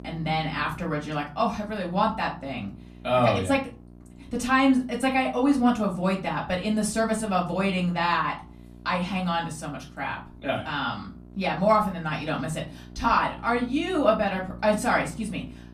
And then afterwards you're like, oh, I really want that thing. Oh, like I, it's yeah. like the times, it's like I always want to avoid that. But in the service of avoiding that, I hang on to so much crap. Oh, yeah. Um, yeah more often than not you don't miss it todd are you a better per- uh, sorry excuse me